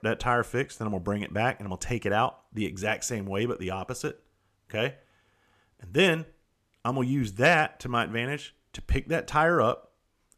that tire fixed. Then I'm gonna bring it back and I'm gonna take it out the exact same way, but the opposite. Okay, and then I'm gonna use that to my advantage to pick that tire up